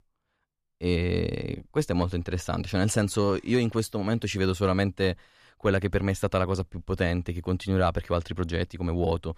E questo è molto interessante, cioè nel senso io in questo momento ci vedo solamente quella che per me è stata la cosa più potente che continuerà perché ho altri progetti come vuoto